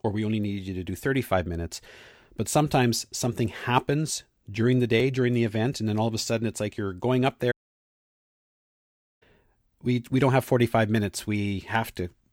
or we only need you to do thirty-five minutes. But sometimes something happens during the day, during the event, and then all of a sudden it's like you're going up there we we don't have forty-five minutes, we have to